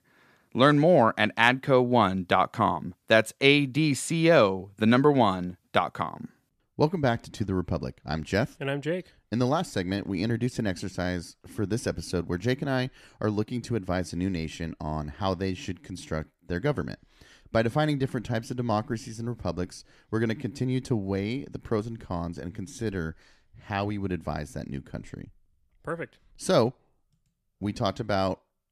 learn more at adco1.com that's a-d-c-o the number one dot com welcome back to to the republic i'm jeff and i'm jake in the last segment, we introduced an exercise for this episode where Jake and I are looking to advise a new nation on how they should construct their government. By defining different types of democracies and republics, we're going to continue to weigh the pros and cons and consider how we would advise that new country. Perfect. So, we talked about